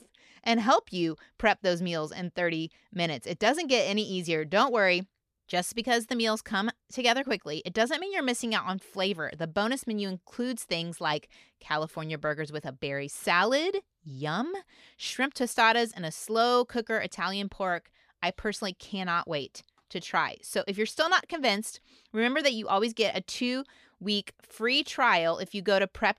and help you prep those meals in 30 minutes. It doesn't get any easier. Don't worry, just because the meals come together quickly, it doesn't mean you're missing out on flavor. The bonus menu includes things like California burgers with a berry salad, yum, shrimp tostadas and a slow cooker Italian pork. I personally cannot wait. To try. So, if you're still not convinced, remember that you always get a two-week free trial if you go to